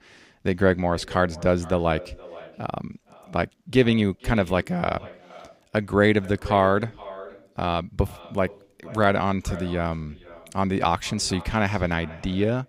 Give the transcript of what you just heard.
that Greg Morris Cards does the like um, like giving you kind of like a a grade of the card uh, bef- like right onto the um on the auction so you kind of have an idea